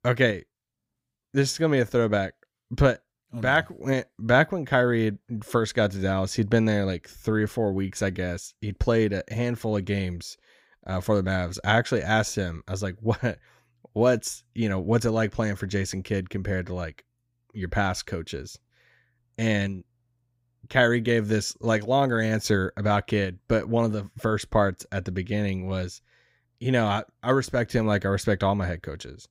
okay this is gonna be a throwback but oh, back man. when back when Kyrie first got to Dallas he'd been there like three or four weeks I guess he'd played a handful of games uh, for the Mavs I actually asked him I was like what what's you know what's it like playing for Jason Kidd compared to like. Your past coaches and Kyrie gave this like longer answer about kid, but one of the first parts at the beginning was, you know, I, I respect him like I respect all my head coaches